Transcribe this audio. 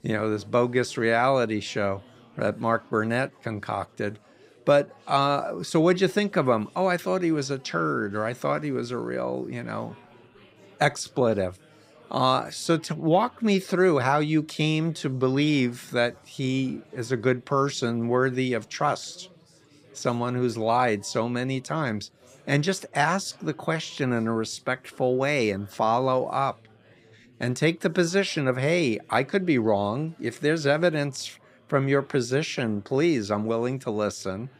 you know, this bogus reality show." That Mark Burnett concocted, but uh, so what'd you think of him? Oh, I thought he was a turd, or I thought he was a real, you know, expletive. Uh, so to walk me through how you came to believe that he is a good person, worthy of trust, someone who's lied so many times, and just ask the question in a respectful way, and follow up, and take the position of, hey, I could be wrong if there's evidence. From your position, please, I'm willing to listen.